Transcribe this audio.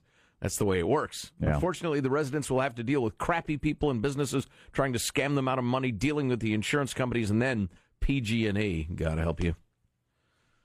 That's the way it works. Yeah. Unfortunately, the residents will have to deal with crappy people and businesses trying to scam them out of money dealing with the insurance companies and then PG&E got to help you.